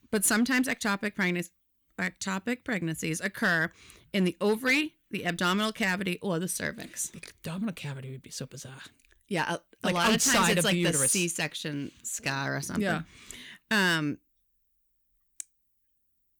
but sometimes ectopic pregnancies, ectopic pregnancies occur in the ovary, the abdominal cavity, or the cervix. The Abdominal cavity would be so bizarre. Yeah, a, a, like a lot of times it's of like the, the C-section scar or something. Yeah. Um,